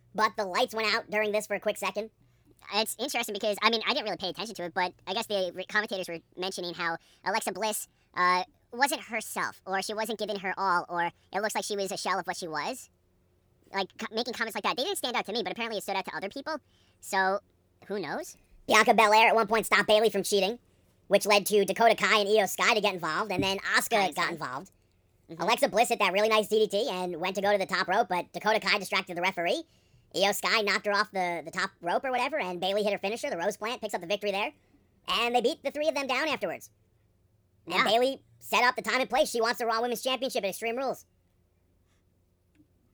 but the lights went out during this for a quick second it's interesting because i mean i didn't really pay attention to it but i guess the re- commentators were mentioning how alexa bliss uh, wasn't herself or she wasn't giving her all or it looks like she was a shell of what she was like co- making comments like that they didn't stand out to me but apparently it stood out to other people so who knows Bianca Belair at one point stopped Bailey from cheating which led to Dakota Kai and IO Sky to get involved and then Oscar got involved mm-hmm. Alexa Bliss hit that really nice DDT and went to go to the top rope but Dakota Kai distracted the referee IO Sky knocked her off the the top rope or whatever and Bailey hit her finisher the Rose Plant picks up the victory there and they beat the three of them down afterwards and yeah. Bailey Set up the time and place. She wants the Raw Women's Championship at Extreme Rules.